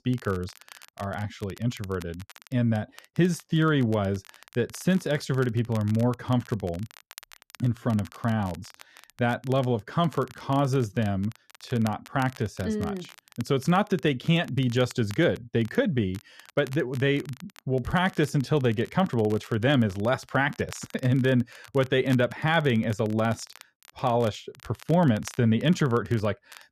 are actually introverted, and that his theory was that since extroverted people are more comfortable, in front of crowds, that level of comfort causes them to not practice as mm. much. And so it's not that they can't be just as good. They could be, but they will practice until they get comfortable, which for them is less practice. And then what they end up having is a less. Polished performance than the introvert who's like,